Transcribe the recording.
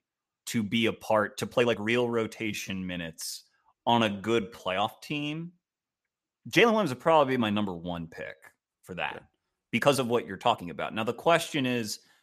to be a part to play like real rotation minutes on a good playoff team. Jalen Williams would probably be my number one pick for that yeah. because of what you're talking about. Now, the question is,